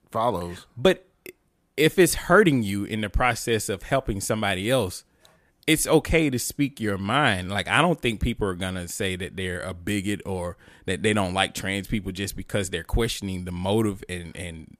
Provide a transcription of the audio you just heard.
follows but if it's hurting you in the process of helping somebody else it's okay to speak your mind like i don't think people are gonna say that they're a bigot or that they don't like trans people just because they're questioning the motive and